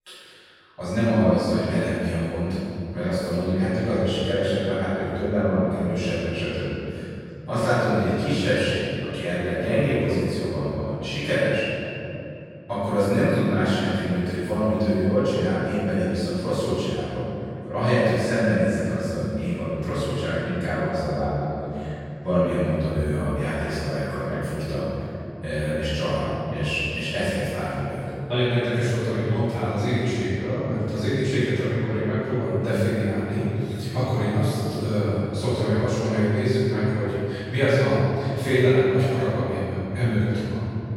az nem arról szól, hogy velem mi a gond, mert azt tudom mondani, hogy hát ők azért sikeresek, mert hát ők többen vannak, erősebbek, stb. Azt látom, hogy egy kisebbség, aki elvileg gyengébb pozícióban van, sikeres, akkor az nem tud más jelenteni, mint hogy valamit ő jól csinál, én pedig viszont rosszul csinálok, akkor ahelyett, hogy szembenézzek azzal, hogy én valamit rosszul csinálok, inkább azzal vádolom, hogy valamilyen módon ő a játékszabályokat megfurta és csal, és, és ezért vádlom őt. Nagyon érdekes volt, amit mondtál az irítségről, mert az irítséget, amikor én megpróbálom definiálni, akkor én azt uh, szoktam javasolni, hogy nézzük meg, hogy mi az a félelem vagy harag, ami emög, emögött van.